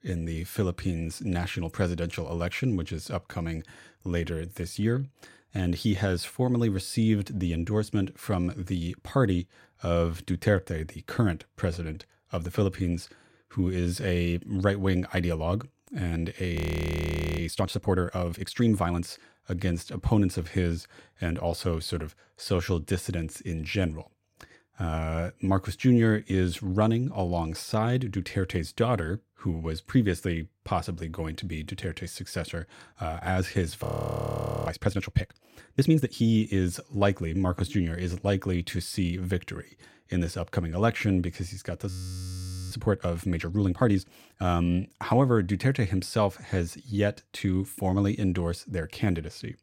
in the Philippines national presidential election which is upcoming later this year and he has formally received the endorsement from the party of Duterte, the current president of the Philippines who is a right-wing ideologue and a staunch supporter of extreme violence against opponents of his and also sort of social dissidents in general uh Marcus Jr is running alongside Duterte's daughter who was previously possibly going to be Duterte's successor uh, as his vice presidential pick this means that he is likely Marcus Jr is likely to see victory in this upcoming election because he's got the support of major ruling parties um however Duterte himself has yet to formally endorse their candidacy